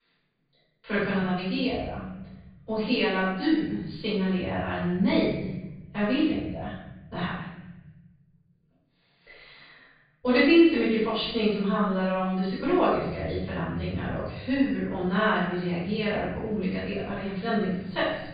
för att kunna navigera och hela du signalerar nej, jag vill inte det här. Och det finns ju mycket forskning som handlar om det psykologiska i förändringar och hur och när vi reagerar på olika delar i en förändringsprocess.